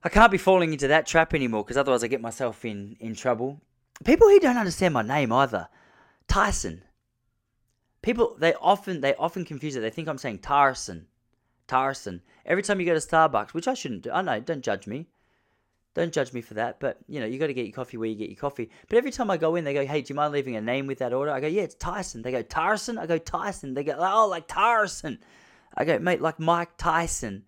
I can't be falling into that trap anymore because otherwise I get myself in in trouble. People who don't understand my name either, Tyson. People they often they often confuse it. They think I'm saying Tyson Tyson Every time you go to Starbucks, which I shouldn't do. I know, don't judge me. Don't judge me for that. But you know you got to get your coffee where you get your coffee. But every time I go in, they go, "Hey, do you mind leaving a name with that order?" I go, "Yeah, it's Tyson." They go, Tyson? I go, "Tyson." They go, "Oh, like Tyson I go, "Mate, like Mike Tyson."